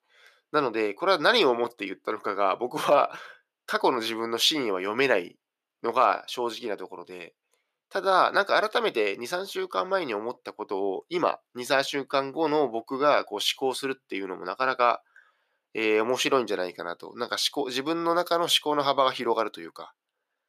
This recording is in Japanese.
。なので、これは何を思って言ったのかが、僕は過去の自分の真意は読めないのが正直なところで、ただ、なんか改めて2,3週間前に思ったことを今2、2,3週間後の僕がこう思考するっていうのもなかなかえ面白いんじゃないかなと。なんか思考、自分の中の思考の幅が広がるというか